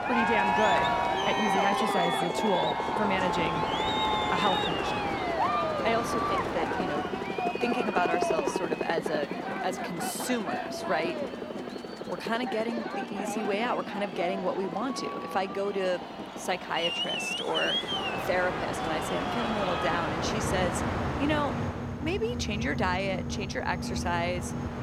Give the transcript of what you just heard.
pretty damn good at using exercise as a tool for managing a health condition. I also think that, you know, thinking about ourselves sort of as a as consumers, right? We're kind of getting the easy way out. We're kind of getting what we want to. If I go to a psychiatrist or a therapist and I say, I'm feeling a little down and she says, you know, maybe change your diet, change your exercise,